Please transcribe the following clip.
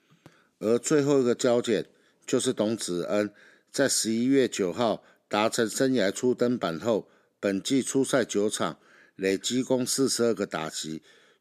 ，而最后一个焦点就是董子恩在十一月九号达成生涯初登板后，本季出赛九场，累积攻四十二个打击